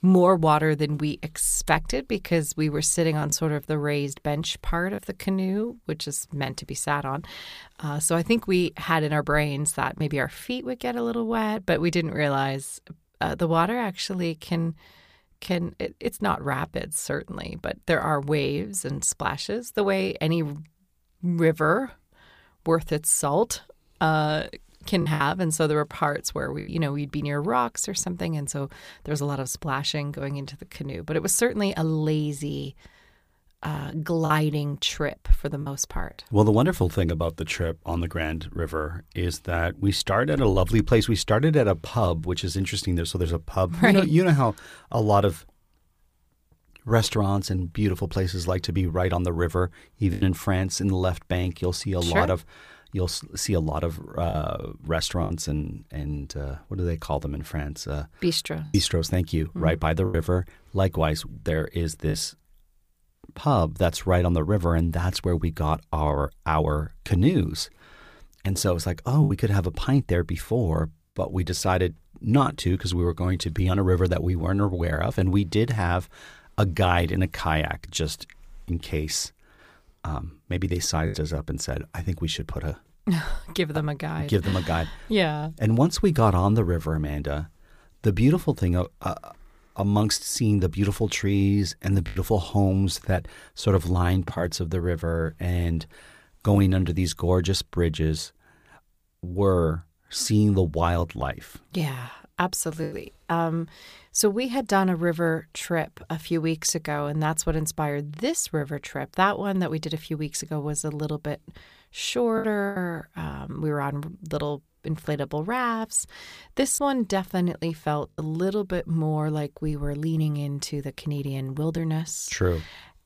more water than we expected because we were sitting on sort of the raised bench part of the canoe which is meant to be sat on uh, so I think we had in our brains that maybe our feet would get a little wet but we didn't realize uh, the water actually can can it, it's not rapid certainly but there are waves and splashes the way any river worth its salt uh, can have and so there were parts where we you know we'd be near rocks or something and so there was a lot of splashing going into the canoe but it was certainly a lazy uh, gliding trip for the most part well the wonderful thing about the trip on the grand river is that we start at a lovely place we started at a pub which is interesting there so there's a pub right. you, know, you know how a lot of restaurants and beautiful places like to be right on the river even in france in the left bank you'll see a sure. lot of You'll see a lot of uh, restaurants and and uh, what do they call them in France? Uh, Bistros. Bistros. Thank you. Mm-hmm. Right by the river. Likewise, there is this pub that's right on the river, and that's where we got our our canoes. And so it's like, oh, we could have a pint there before, but we decided not to because we were going to be on a river that we weren't aware of, and we did have a guide in a kayak just in case. Um, maybe they sized us up and said, I think we should put a. Give them a guide. Give them a guide. yeah. And once we got on the river, Amanda, the beautiful thing uh, uh, amongst seeing the beautiful trees and the beautiful homes that sort of line parts of the river and going under these gorgeous bridges were seeing the wildlife. Yeah, absolutely. Um, so we had done a river trip a few weeks ago, and that's what inspired this river trip. That one that we did a few weeks ago was a little bit shorter um, we were on little inflatable rafts this one definitely felt a little bit more like we were leaning into the canadian wilderness true